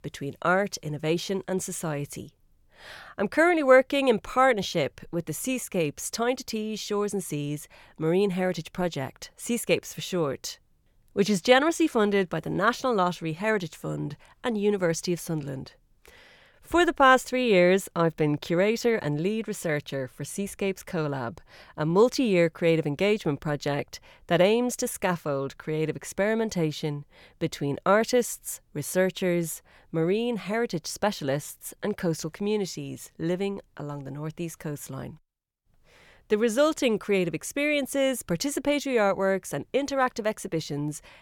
between art innovation and society i'm currently working in partnership with the seascapes town to tees shores and seas marine heritage project seascapes for short which is generously funded by the national lottery heritage fund and university of sunderland for the past three years, I've been curator and lead researcher for Seascapes CoLab, a multi year creative engagement project that aims to scaffold creative experimentation between artists, researchers, marine heritage specialists, and coastal communities living along the northeast coastline. The resulting creative experiences, participatory artworks, and interactive exhibitions